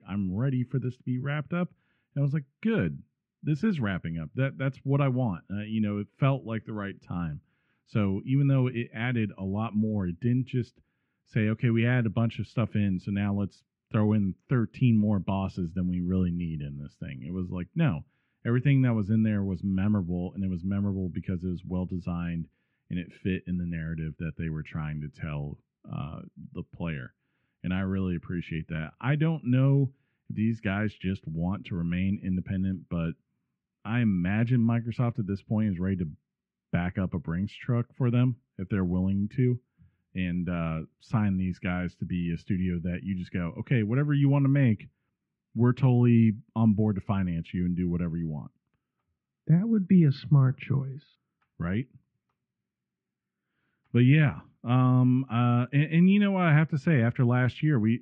"I'm ready for this to be wrapped up," and I was like, "Good, this is wrapping up. That that's what I want. Uh, you know, it felt like the right time. So even though it added a lot more, it didn't just say, "Okay, we add a bunch of stuff in, so now let's throw in 13 more bosses than we really need in this thing." It was like, no, everything that was in there was memorable, and it was memorable because it was well designed. And it fit in the narrative that they were trying to tell uh, the player, and I really appreciate that. I don't know if these guys just want to remain independent, but I imagine Microsoft at this point is ready to back up a Brinks truck for them if they're willing to and uh, sign these guys to be a studio that you just go, okay, whatever you want to make, we're totally on board to finance you and do whatever you want. That would be a smart choice, right? But yeah, um, uh, and, and you know what I have to say after last year we